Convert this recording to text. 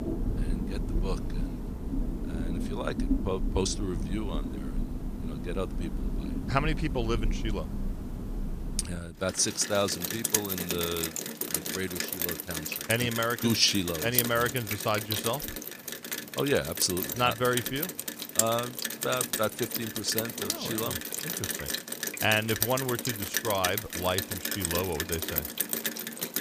and get the book. And and if you like it, po- post a review on there, and you know, get other people to buy it. How many people live in Shiloh? Uh, about six thousand people in the the Greater Shiloh Township. Any, American, Shilohs, any Americans? Any Americans besides yourself? Oh yeah, absolutely. Not very few. Uh, it's about fifteen percent of oh, Shiloh. Interesting. And if one were to describe life in Shiloh, what would they say?